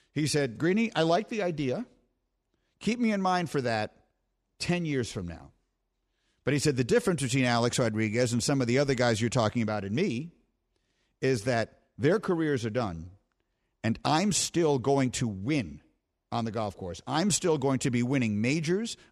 He said, "Greeny, I like the idea. Keep me in mind for that." 10 years from now. But he said, The difference between Alex Rodriguez and some of the other guys you're talking about and me is that their careers are done and I'm still going to win on the golf course. I'm still going to be winning majors.